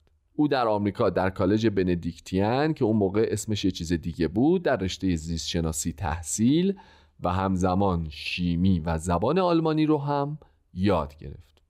او در آمریکا در کالج بندیکتیان که اون موقع اسمش یه چیز دیگه بود در رشته زیست شناسی تحصیل و همزمان شیمی و زبان آلمانی رو هم یاد گرفت